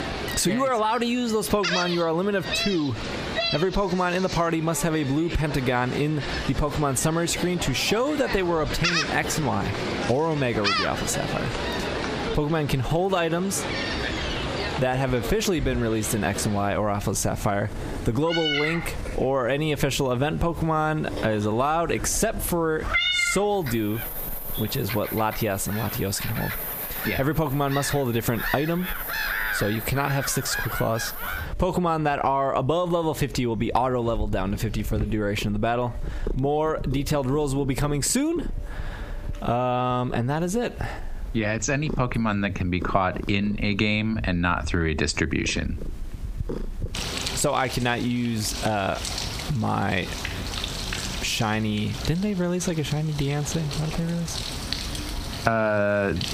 So yeah, you are allowed to use those Pokemon. You are a limit of two. Every Pokemon in the party must have a blue pentagon in the Pokemon summary screen to show that they were obtained in X and Y or Omega Ruby Alpha Sapphire. Pokemon can hold items that have officially been released in X and Y or Alpha Sapphire. The global link or any official event Pokemon is allowed except for Soul Dew, which is what Latias and Latios can hold. Yeah. Every Pokemon must hold a different item, so you cannot have six Quick Claws. Pokemon that are above level 50 will be auto leveled down to 50 for the duration of the battle. More detailed rules will be coming soon. Um, and that is it. Yeah, it's any Pokemon that can be caught in a game and not through a distribution. So I cannot use uh, my shiny. Didn't they release like a shiny Diancie? What did they release? Uh,